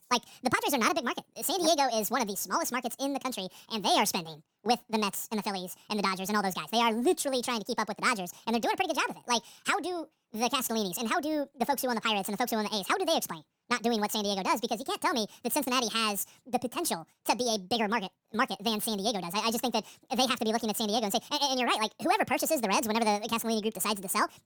like the padres are not a big market san diego nope. is one of the smallest markets in the country and they are spending with the mets and the phillies and the dodgers and all those guys they are literally trying to keep up with the dodgers and they're doing a pretty good job of it like how do the castellinis and how do the folks who own the pirates and the folks who own the a's how do they explain not doing what san diego does because you can't tell me that cincinnati has the potential to be a bigger market market than San Diego does, I, I just think that they have to be looking at San Diego and say, and, "And you're right. Like whoever purchases the Reds, whenever the Castellini Group decides to sell,